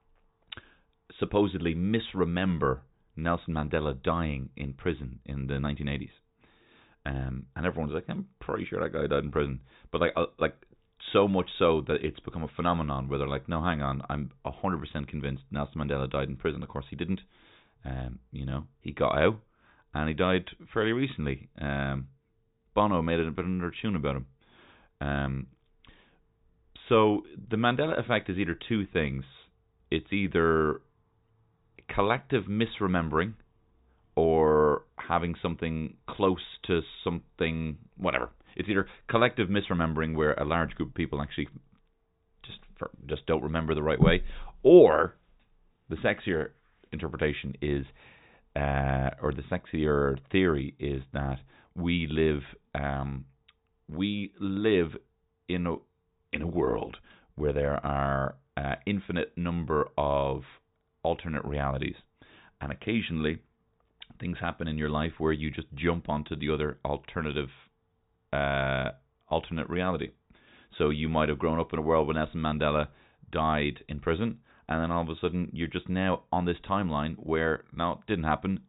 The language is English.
supposedly misremember nelson mandela dying in prison in the 1980s um, and everyone's like, I'm pretty sure that guy died in prison. But, like, uh, like, so much so that it's become a phenomenon where they're like, no, hang on, I'm 100% convinced Nelson Mandela died in prison. Of course, he didn't. Um, you know, he got out and he died fairly recently. Um, Bono made it a bit of another tune about him. Um, so, the Mandela effect is either two things it's either collective misremembering having something close to something whatever it's either collective misremembering where a large group of people actually just for, just don't remember the right way or the sexier interpretation is uh, or the sexier theory is that we live um, we live in a, in a world where there are uh, infinite number of alternate realities and occasionally, Things happen in your life where you just jump onto the other alternative, uh, alternate reality. So you might have grown up in a world when Nelson Mandela died in prison, and then all of a sudden you're just now on this timeline where now it didn't happen.